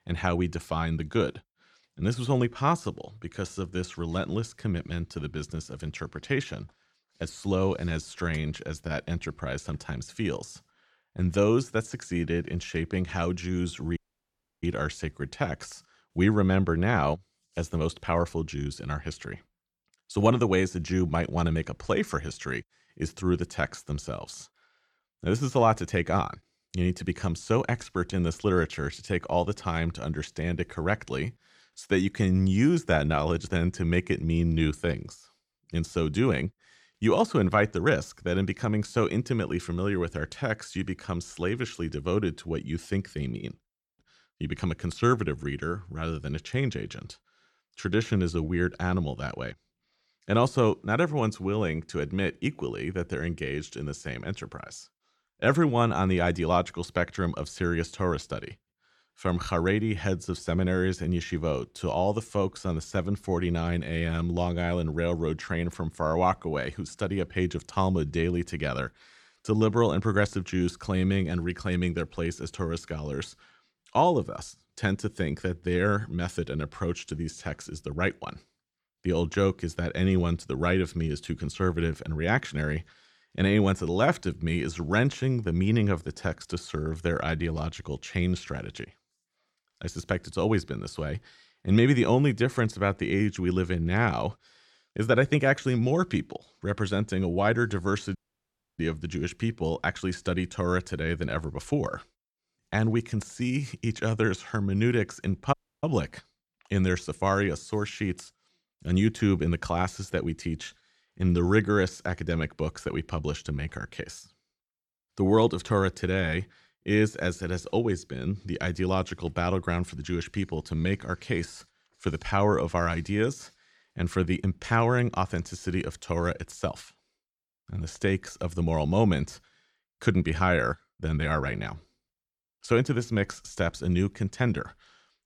and how we define the good. And this was only possible because of this relentless commitment to the business of interpretation. As slow and as strange as that enterprise sometimes feels. And those that succeeded in shaping how Jews read our sacred texts, we remember now as the most powerful Jews in our history. So, one of the ways a Jew might want to make a play for history is through the texts themselves. Now, this is a lot to take on. You need to become so expert in this literature to take all the time to understand it correctly so that you can use that knowledge then to make it mean new things. In so doing, you also invite the risk that in becoming so intimately familiar with our texts, you become slavishly devoted to what you think they mean. You become a conservative reader rather than a change agent. Tradition is a weird animal that way. And also, not everyone's willing to admit equally that they're engaged in the same enterprise. Everyone on the ideological spectrum of serious Torah study. From Haredi heads of seminaries in yeshivot to all the folks on the 749 AM Long Island Railroad Train from Far Away who study a page of Talmud daily together, to liberal and progressive Jews claiming and reclaiming their place as Torah scholars, all of us tend to think that their method and approach to these texts is the right one. The old joke is that anyone to the right of me is too conservative and reactionary, and anyone to the left of me is wrenching the meaning of the text to serve their ideological change strategy. I suspect it's always been this way. And maybe the only difference about the age we live in now is that I think actually more people representing a wider diversity of the Jewish people actually study Torah today than ever before. And we can see each other's hermeneutics in public in their Safari source sheets on YouTube, in the classes that we teach, in the rigorous academic books that we publish to make our case. The world of Torah today. Is as it has always been the ideological battleground for the Jewish people to make our case for the power of our ideas and for the empowering authenticity of Torah itself, and the stakes of the moral moment couldn't be higher than they are right now. So into this mix steps a new contender,